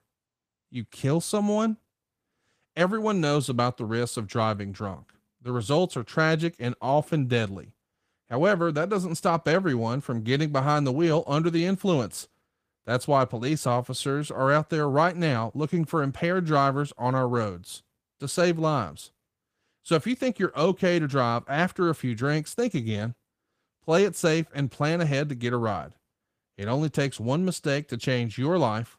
you kill someone? Everyone knows about the risks of driving drunk. The results are tragic and often deadly. However, that doesn't stop everyone from getting behind the wheel under the influence. That's why police officers are out there right now looking for impaired drivers on our roads, to save lives. So if you think you're okay to drive after a few drinks, think again. Play it safe and plan ahead to get a ride. It only takes one mistake to change your life